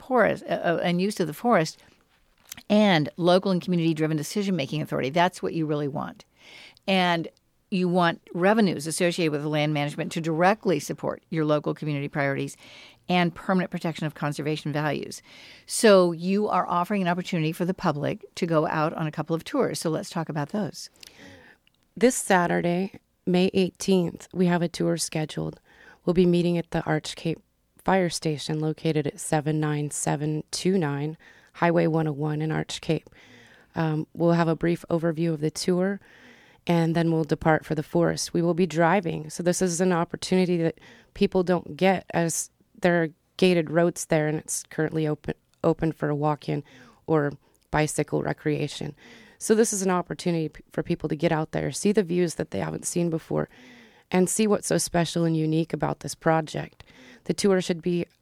use of the forest and local and community driven decision making authority. That's what you really want. And. You want revenues associated with land management to directly support your local community priorities and permanent protection of conservation values. So, you are offering an opportunity for the public to go out on a couple of tours. So, let's talk about those. This Saturday, May 18th, we have a tour scheduled. We'll be meeting at the Arch Cape Fire Station located at 79729 Highway 101 in Arch Cape. Um, we'll have a brief overview of the tour and then we'll depart for the forest. We will be driving. So this is an opportunity that people don't get as there are gated roads there and it's currently open open for a walk in or bicycle recreation. So this is an opportunity for people to get out there, see the views that they haven't seen before and see what's so special and unique about this project. The tour should be